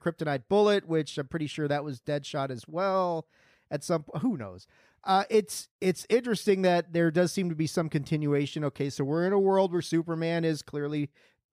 kryptonite bullet, which I'm pretty sure that was Deadshot as well. At some who knows? Uh it's it's interesting that there does seem to be some continuation. Okay, so we're in a world where Superman is clearly